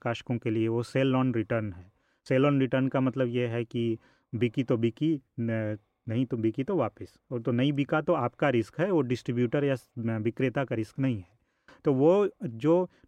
के लिए वो सेल लॉन रिटर्न है सेल ऑन रिटर्न का मतलब ये है कि बिकी तो बिकी नहीं तो बिकी तो वापस और तो नहीं बिका तो आपका रिस्क है वो डिस्ट्रीब्यूटर या बिक्रेता का रिस्क नहीं है तो वो जो